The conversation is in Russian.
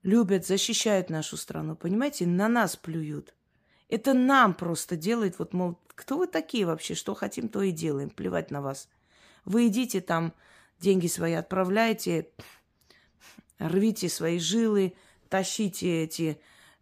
любят, защищают нашу страну, понимаете, на нас плюют. Это нам просто делает, вот, мол, кто вы такие вообще, что хотим, то и делаем, плевать на вас. Вы идите там, деньги свои отправляйте, рвите свои жилы, тащите эти